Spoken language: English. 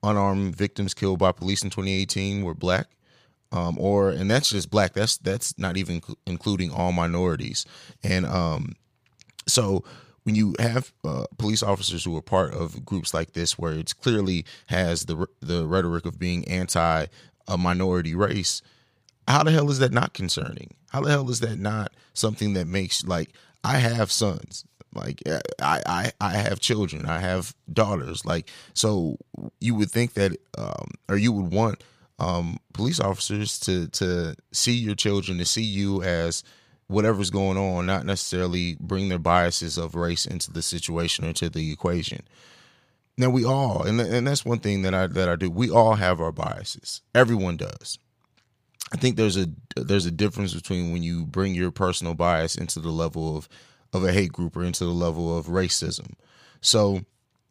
unarmed victims killed by police in 2018 were black um, or, and that's just black. That's, that's not even including all minorities. And um, so, when You have uh, police officers who are part of groups like this, where it's clearly has the the rhetoric of being anti a uh, minority race. How the hell is that not concerning? How the hell is that not something that makes, like, I have sons, like, I I, I have children, I have daughters, like, so you would think that, um, or you would want um, police officers to, to see your children, to see you as whatever's going on, not necessarily bring their biases of race into the situation or to the equation. Now we all, and, th- and that's one thing that I, that I do. We all have our biases. Everyone does. I think there's a, there's a difference between when you bring your personal bias into the level of, of a hate group or into the level of racism. So